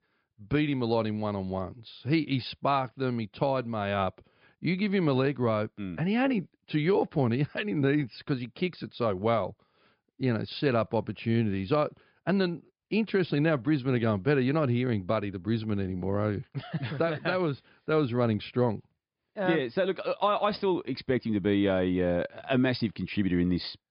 beat him a lot in one-on-ones he, he sparked them he tied may up you give him a leg rope mm. and he only to your point he only needs because he kicks it so well you know set up opportunities I, and then interestingly now brisbane are going better you're not hearing buddy the brisbane anymore are you that, that, was, that was running strong um, yeah, so look, I, I still expect him to be a, uh, a massive contributor in this